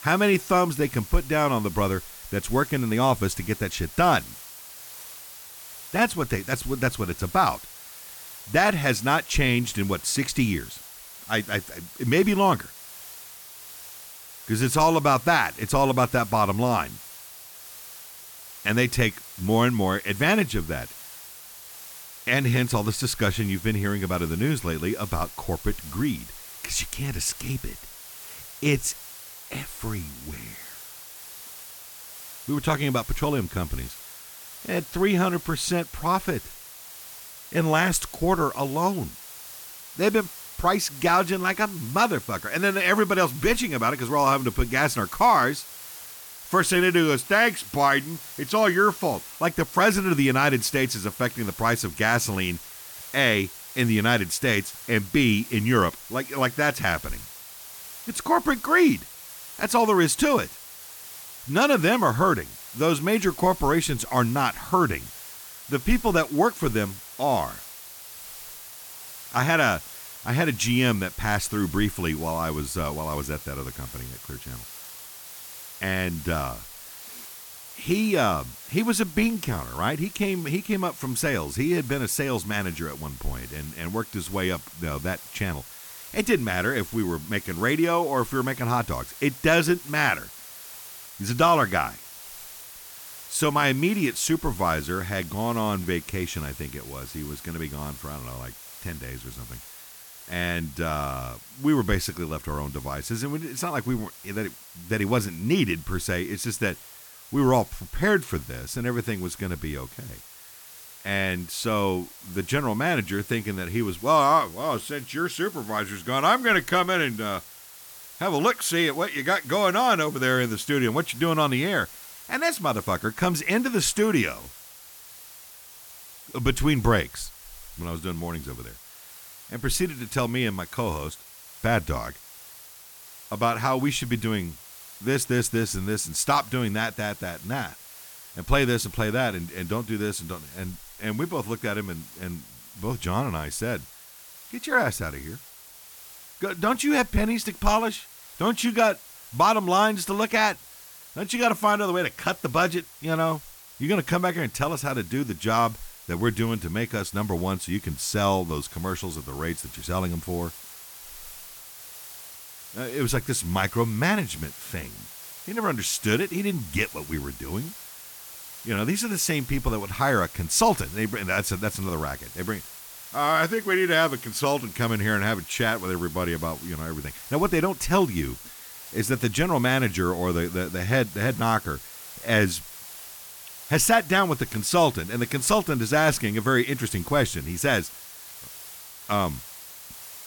how many thumbs they can put down on the brother that's working in the office to get that shit done. That's what they that's what that's what it's about. That has not changed in what 60 years. I, I, it may be longer because it's all about that it's all about that bottom line and they take more and more advantage of that and hence all this discussion you've been hearing about in the news lately about corporate greed because you can't escape it it's everywhere we were talking about petroleum companies they had 300% profit in last quarter alone they've been Price gouging like a motherfucker. And then everybody else bitching about it because we're all having to put gas in our cars. First thing they do is, thanks, Biden. It's all your fault. Like the president of the United States is affecting the price of gasoline, A, in the United States and B, in Europe. Like Like that's happening. It's corporate greed. That's all there is to it. None of them are hurting. Those major corporations are not hurting. The people that work for them are. I had a. I had a GM that passed through briefly while I was uh, while I was at that other company at Clear Channel, and uh, he uh, he was a bean counter, right? He came he came up from sales. He had been a sales manager at one point and and worked his way up you know, that channel. It didn't matter if we were making radio or if we were making hot dogs. It doesn't matter. He's a dollar guy. So my immediate supervisor had gone on vacation. I think it was he was going to be gone for I don't know like ten days or something and uh, we were basically left to our own devices and we, it's not like we weren't that it, that it wasn't needed per se it's just that we were all prepared for this and everything was going to be okay and so the general manager thinking that he was well, well since your supervisor's gone i'm going to come in and uh, have a look see at what you got going on over there in the studio and what you're doing on the air and this motherfucker comes into the studio between breaks when i was doing mornings over there and proceeded to tell me and my co-host, Bad Dog, about how we should be doing this, this, this, and this, and stop doing that, that, that, and that, and play this and play that, and, and don't do this and don't and and we both looked at him and, and both John and I said, Get your ass out of here! Go, don't you have pennies to polish? Don't you got bottom lines to look at? Don't you got to find another way to cut the budget? You know. You're going to come back here and tell us how to do the job that we're doing to make us number 1 so you can sell those commercials at the rates that you're selling them for. Uh, it was like this micromanagement thing. He never understood it. He didn't get what we were doing. You know, these are the same people that would hire a consultant. They bring, and that's a, that's another racket. They bring uh, I think we need to have a consultant come in here and have a chat with everybody about, you know, everything. Now what they don't tell you is that the general manager or the the, the head, the head knocker as I sat down with the consultant and the consultant is asking a very interesting question. He says, um,